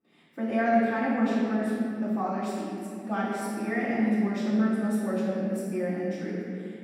for they are the kind of worshipers the Father seeks God is spirit and his worshipers must worship in the spirit and truth